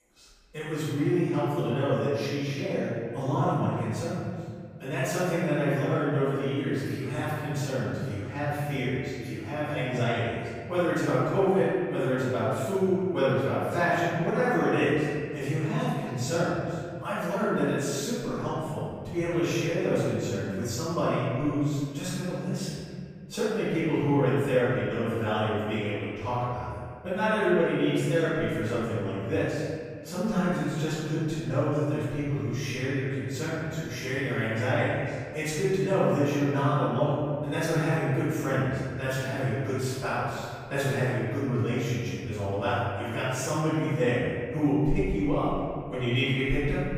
It was really helpful to know that she shared a lot of my concerns. And that's something that I've learned over the years. If you have concerns, if you have fears, if you have anxieties, whether it's about COVID, whether it's about food, whether it's about fashion, whatever it is, if you have concerns, I've learned that it's super helpful to be able to share those concerns with somebody who's just going to listen. Certainly, people who are in therapy know the value of being able to talk about it, but not everybody needs therapy for something like this. Sometimes it's just good to know that there's people who share your concerns, who share your anxieties. It's good to know that you're not alone. And that's what having good friends, that's what having a good spouse, that's what having a good relationship is all about. You've got somebody there who will pick you up when you need to be picked up.